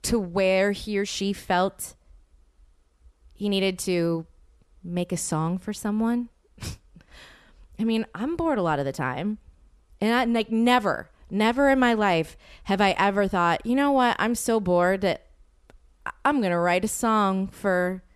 to where he or she felt he needed to make a song for someone i mean i'm bored a lot of the time and i like never never in my life have i ever thought you know what i'm so bored that i'm gonna write a song for